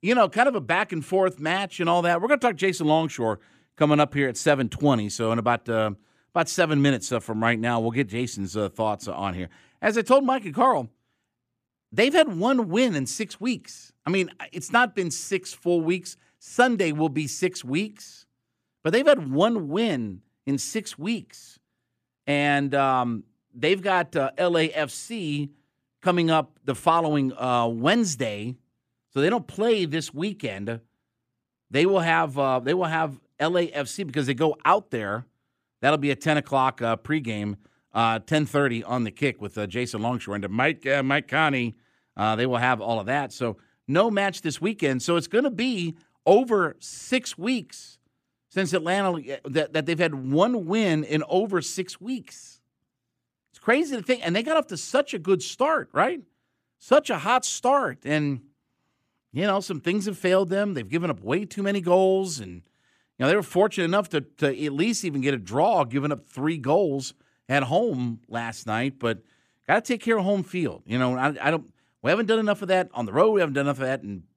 you know, kind of a back and forth match and all that. We're going to talk Jason Longshore coming up here at seven twenty. So in about uh, about seven minutes from right now, we'll get Jason's uh, thoughts on here. As I told Mike and Carl, they've had one win in six weeks. I mean, it's not been six full weeks. Sunday will be six weeks, but they've had one win in six weeks, and um, they've got uh, LAFC coming up the following uh, Wednesday, so they don't play this weekend. They will have uh, they will have LAFC because they go out there. That'll be a ten o'clock uh, pregame, uh, ten thirty on the kick with uh, Jason Longshore and Mike uh, Mike Connie. Uh, they will have all of that. So no match this weekend. So it's gonna be. Over six weeks since Atlanta, that, that they've had one win in over six weeks. It's crazy to think, and they got off to such a good start, right? Such a hot start, and you know, some things have failed them. They've given up way too many goals, and you know, they were fortunate enough to to at least even get a draw, giving up three goals at home last night. But gotta take care of home field, you know. I, I don't. We haven't done enough of that on the road. We haven't done enough of that, in,